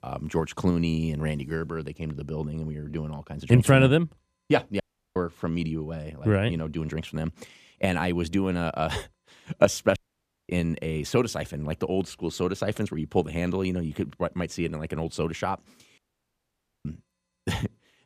um, George Clooney and Randy Gerber. They came to the building, and we were doing all kinds of drinks in front them. of them. Yeah, were from Media Way, like, right? You know, doing drinks for them. And I was doing a, a a special in a soda siphon, like the old school soda siphons where you pull the handle. You know, you could might see it in like an old soda shop. um,